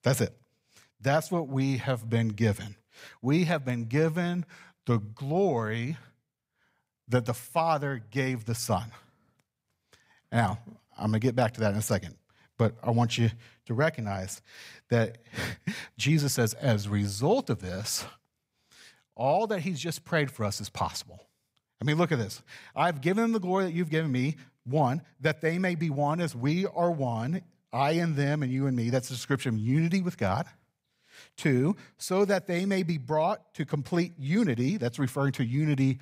That's it. That's what we have been given. We have been given the glory. That the Father gave the Son. Now, I'm going to get back to that in a second, but I want you to recognize that Jesus says, as a result of this, all that He's just prayed for us is possible. I mean, look at this. I've given them the glory that you've given me, one, that they may be one as we are one, I and them and you and me. That's the description of unity with God. Two, so that they may be brought to complete unity. That's referring to unity